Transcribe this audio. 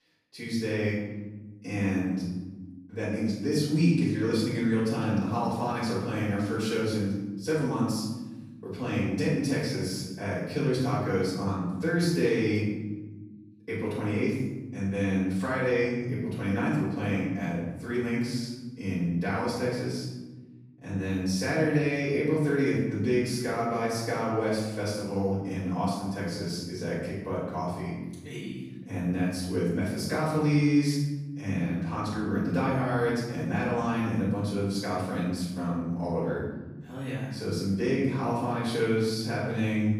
Tuesday. And that means this week, if you're listening in real time, the Holophonics are playing our first shows in several months. We're playing Denton, Texas at Killers Tacos on Thursday, April 28th. And then Friday, April 29th, we're playing at Three Links in Dallas, Texas and then saturday april 30th the big sky by sky west festival in austin texas is at kick butt coffee hey. and that's with Mephiscopheles and hans gruber and the Diehards and madeline and a bunch of Ska friends from all over hell yeah so some big holophonic shows happening